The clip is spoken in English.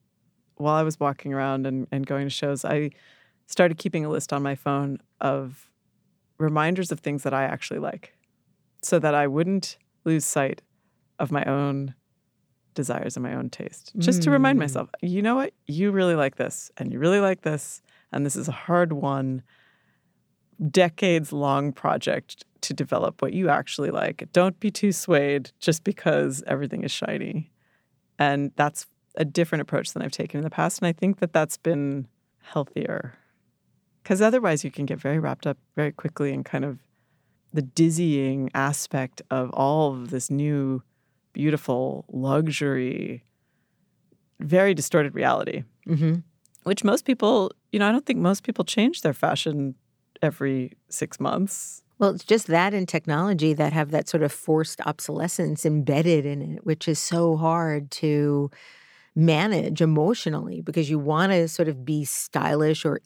while I was walking around and, and going to shows, I. Started keeping a list on my phone of reminders of things that I actually like so that I wouldn't lose sight of my own desires and my own taste. Just mm. to remind myself, you know what? You really like this and you really like this. And this is a hard won, decades long project to develop what you actually like. Don't be too swayed just because everything is shiny. And that's a different approach than I've taken in the past. And I think that that's been healthier because otherwise you can get very wrapped up very quickly in kind of the dizzying aspect of all of this new beautiful luxury very distorted reality mm-hmm. which most people you know i don't think most people change their fashion every six months well it's just that in technology that have that sort of forced obsolescence embedded in it which is so hard to Manage emotionally because you want to sort of be stylish or